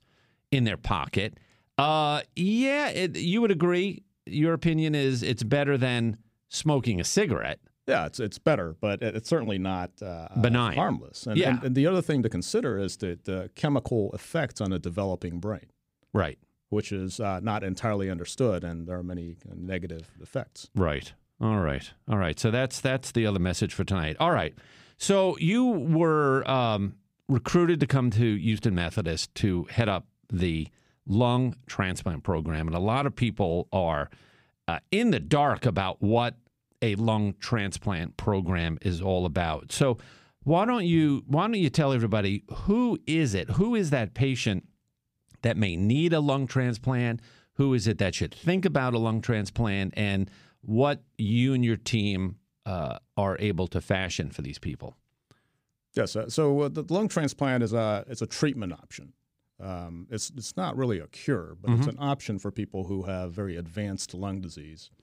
in their pocket. uh yeah, it, you would agree. Your opinion is it's better than. Smoking a cigarette, yeah, it's, it's better, but it's certainly not uh, benign, uh, harmless. And, yeah. and, and the other thing to consider is the, the chemical effects on a developing brain, right? Which is uh, not entirely understood, and there are many negative effects, right? All right, all right. So that's that's the other message for tonight. All right. So you were um, recruited to come to Houston Methodist to head up the lung transplant program, and a lot of people are. Uh, in the dark about what a lung transplant program is all about. So why don't you why don't you tell everybody who is it? Who is that patient that may need a lung transplant? Who is it that should think about a lung transplant and what you and your team uh, are able to fashion for these people? Yes, uh, so uh, the lung transplant is a it's a treatment option. Um, it's, it's not really a cure, but mm-hmm. it's an option for people who have very advanced lung disease.